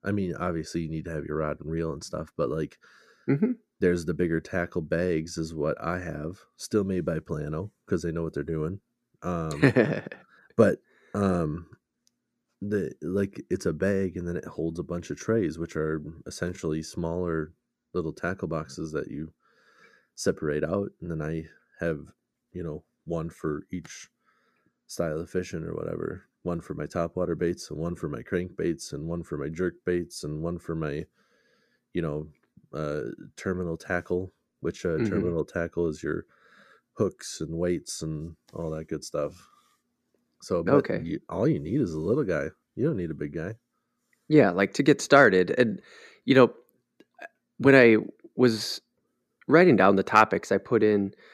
I mean, obviously, you need to have your rod and reel and stuff, but like, mm-hmm. there's the bigger tackle bags, is what I have still made by Plano because they know what they're doing. Um, but, um, the like it's a bag and then it holds a bunch of trays, which are essentially smaller, little tackle boxes that you separate out. And then I have, you know, one for each style of fishing or whatever. One for my top water baits, and one for my crank baits, and one for my jerk baits, and one for my, you know, uh, terminal tackle. Which uh, mm-hmm. terminal tackle is your hooks and weights and all that good stuff. So okay. you, all you need is a little guy. You don't need a big guy. Yeah. Like to get started. And, you know, when I was writing down the topics, I put in